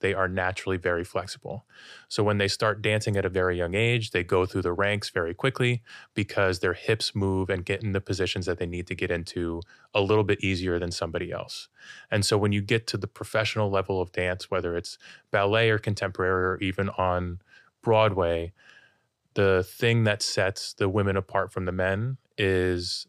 are naturally very flexible. So, when they start dancing at a very young age, they go through the ranks very quickly because their hips move and get in the positions that they need to get into a little bit easier than somebody else. And so, when you get to the professional level of dance, whether it's ballet or contemporary or even on Broadway, the thing that sets the women apart from the men is.